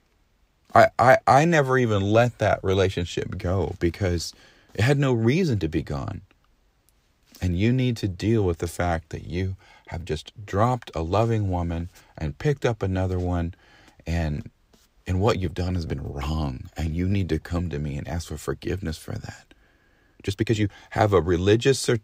I, I i never even let that relationship go because it had no reason to be gone and you need to deal with the fact that you have just dropped a loving woman and picked up another one and and what you've done has been wrong and you need to come to me and ask for forgiveness for that just because you have a religious